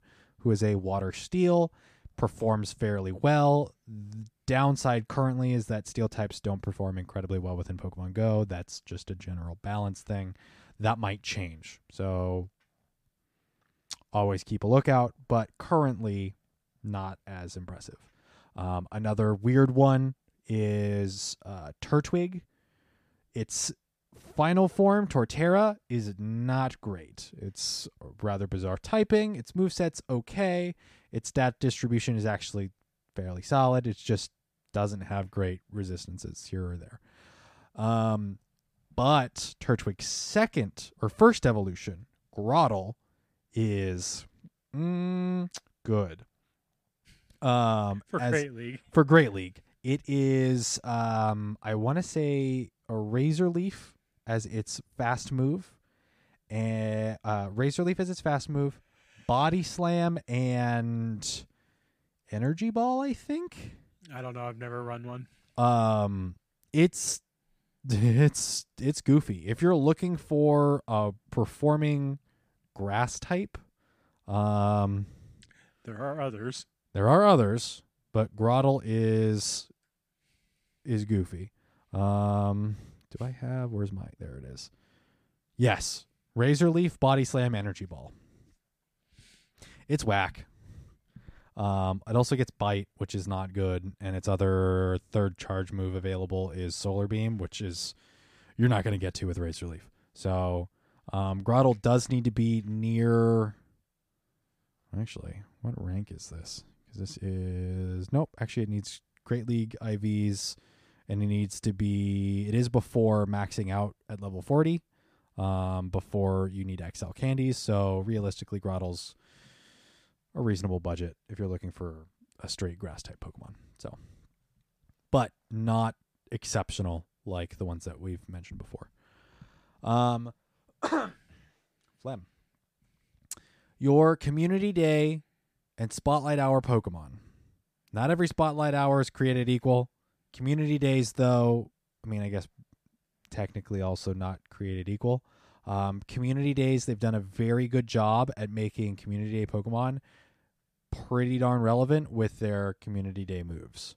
who is a water steel, performs fairly well. The downside currently is that steel types don't perform incredibly well within Pokemon Go. That's just a general balance thing. That might change. So, always keep a lookout, but currently, not as impressive. Um, another weird one. Is uh Turtwig, its final form Torterra, is not great. It's rather bizarre typing. Its move sets okay. Its stat distribution is actually fairly solid. It just doesn't have great resistances here or there. Um, but Turtwig's second or first evolution, grottle is mm, good. Um, for as, Great League. For Great League. It is um I want to say a razor leaf as its fast move and uh razor leaf as its fast move body slam and energy ball I think. I don't know I've never run one. Um it's it's it's goofy. If you're looking for a performing grass type um there are others. There are others but Grottle is is goofy um, do I have where's my there it is yes Razor Leaf Body Slam Energy Ball it's whack um, it also gets bite which is not good and it's other third charge move available is Solar Beam which is you're not going to get to with Razor Leaf so um, Grottle does need to be near actually what rank is this this is nope. Actually, it needs great league IVs and it needs to be. It is before maxing out at level 40, um, before you need XL candies. So, realistically, Grottle's a reasonable budget if you're looking for a straight grass type Pokemon. So, but not exceptional like the ones that we've mentioned before. Um, Flem, your community day. And spotlight hour Pokemon. Not every spotlight hour is created equal. Community days, though, I mean, I guess technically also not created equal. Um, community days, they've done a very good job at making community day Pokemon pretty darn relevant with their community day moves.